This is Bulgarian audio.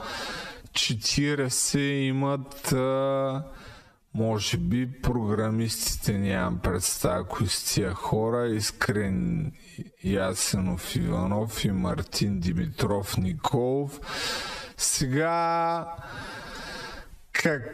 40% имат, а, може би, програмистите, нямам представа, ако е с тия хора, Искрен Ясенов Иванов и Мартин Димитров Николов. Сега,